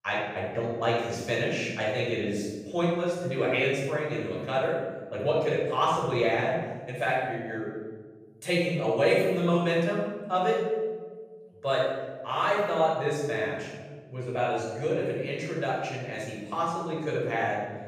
I I don't like his finish. I think it is pointless to do a handspring into a cutter. Like what could it possibly add? In fact, you're you're taking away from the momentum of it. But I thought this match was about as good of an introduction as he possibly could have had